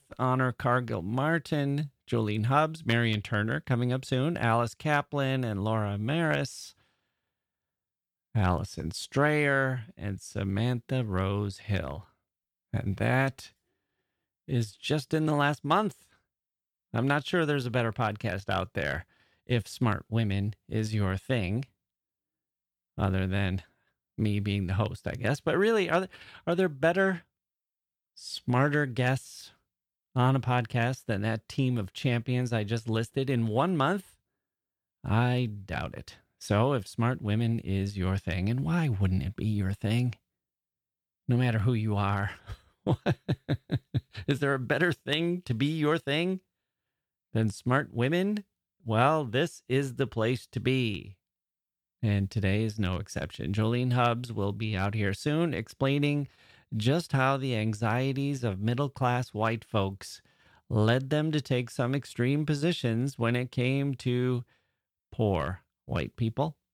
Honor Cargill Martin, Jolene Hubbs, Marion Turner coming up soon, Alice Kaplan and Laura Maris, Allison Strayer and Samantha Rose Hill. And that is just in the last month. I'm not sure there's a better podcast out there if Smart Women is your thing, other than me being the host i guess but really are there are there better smarter guests on a podcast than that team of champions i just listed in 1 month i doubt it so if smart women is your thing and why wouldn't it be your thing no matter who you are is there a better thing to be your thing than smart women well this is the place to be and today is no exception. Jolene Hubbs will be out here soon explaining just how the anxieties of middle class white folks led them to take some extreme positions when it came to poor white people,